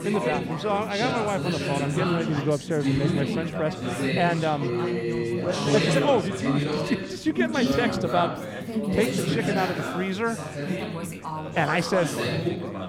in the bathroom. So I got my wife on the phone. I'm getting ready to go upstairs and make my French press. And um and she said, Oh, did you did you did you get my text about take the chicken out of the freezer? and i said